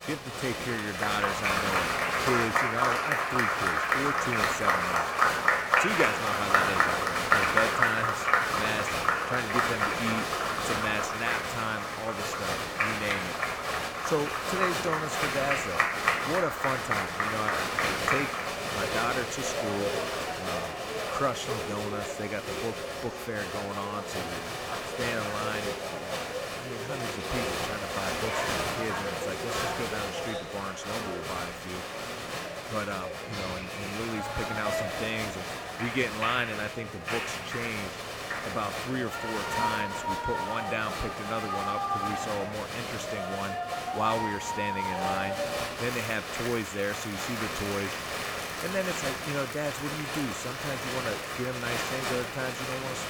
you have to take care of your daughters. I know it, kids. You know, I have three kids, four, two, and seven months. So you guys know how that is out there, okay? Bedtimes, mess, trying to get them to eat. It's a mess, nap time, all the stuff, you name it. So, today's Donuts for dads, though. What a fun time. You know, I, I take my daughter to school, um, crush some donuts. They got the book book fair going on. So, you're staying in line. You know, I mean, hundreds of people trying to buy books for the kids when it's like, let's just go down the street to Barnes Noble, we'll buy a few. But, um, you know, and, and Lily's picking out some things, and we get in line, and I think the books changed. About three or four times, we put one down, picked another one up because we saw a more interesting one while we were standing in line. Then they have toys there, so you see the toys. And then it's like, you know, Dads, what do you do? Sometimes you want to get them nice things, other times you don't want to